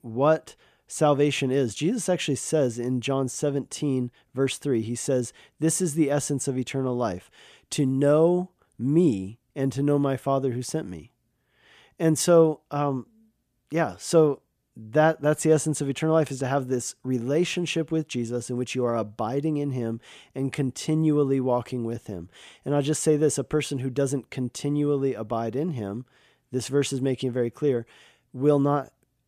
what salvation is. Jesus actually says in John 17, verse 3, he says, This is the essence of eternal life, to know me and to know my Father who sent me. And so, um, yeah, so. That that's the essence of eternal life is to have this relationship with Jesus in which you are abiding in Him and continually walking with Him. And I'll just say this: a person who doesn't continually abide in Him, this verse is making it very clear, will not